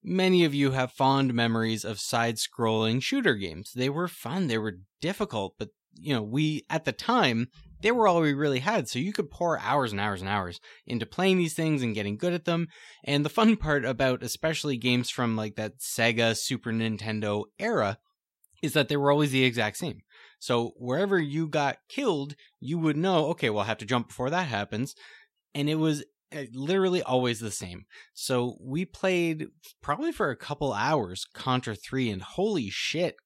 many of you have fond memories of side-scrolling shooter games. They were fun. They were difficult, but you know we at the time they were all we really had, so you could pour hours and hours and hours into playing these things and getting good at them. And the fun part about especially games from like that Sega Super Nintendo era is that they were always the exact same. So wherever you got killed, you would know, okay, we'll I have to jump before that happens. And it was literally always the same. So we played probably for a couple hours Contra 3, and holy shit,